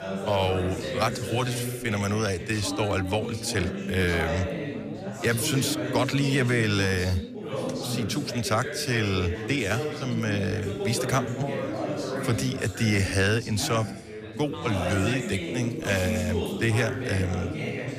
og ret hurtigt finder man ud af, at det står alvorligt til. Øh, jeg synes godt lige, jeg vil øh, sige tusind tak til DR, som øh, viste kampen, fordi at de havde en så... God og lødig dækning af det her.